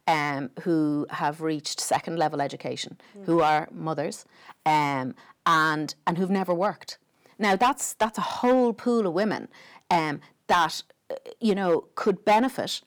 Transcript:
um, who have reached second level education, mm. who are mothers, um, and and who've never worked. Now, that's that's a whole pool of women um, that you know could benefit,